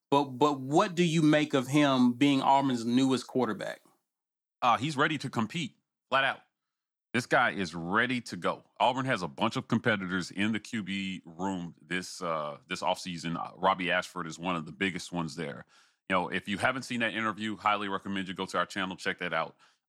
but, but what do you make of him being Auburn's newest quarterback? Uh He's ready to compete flat out. This guy is ready to go. Auburn has a bunch of competitors in the QB room this uh, this offseason. Uh, Robbie Ashford is one of the biggest ones there. You know, if you haven't seen that interview, highly recommend you go to our channel, check that out.